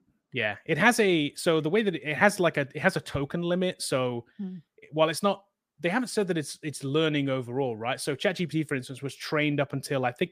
yeah, it has a so the way that it, it has like a it has a token limit. So hmm. while it's not, they haven't said that it's it's learning overall, right? So ChatGPT, for instance, was trained up until I